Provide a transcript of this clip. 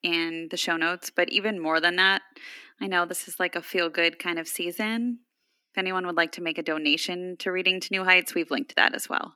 in the show notes, but even more than that, I know this is like a feel good kind of season. If anyone would like to make a donation to Reading to New Heights, we've linked that as well.